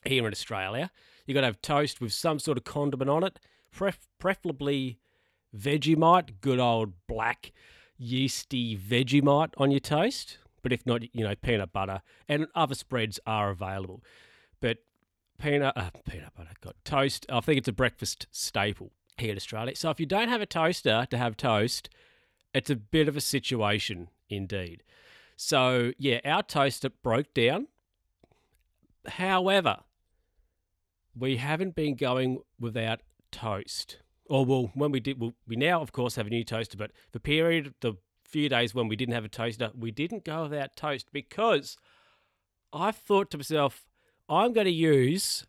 here in Australia. You've got to have toast with some sort of condiment on it, pref- preferably. Vegemite, good old black yeasty Vegemite on your toast, but if not you know peanut butter and other spreads are available. But peanut uh, peanut butter got toast, I think it's a breakfast staple here in Australia. So if you don't have a toaster to have toast, it's a bit of a situation indeed. So yeah, our toaster broke down. However, we haven't been going without toast. Oh well, when we did, well, we now of course have a new toaster. But the period, the few days when we didn't have a toaster, we didn't go without toast because I thought to myself, I'm going to use